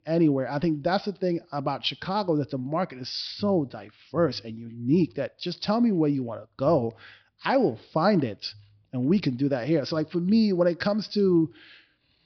anywhere. I think that's the thing about Chicago that the market is so diverse and unique. That just tell me where you want to go, I will find it. And we can do that here. So, like for me, when it comes to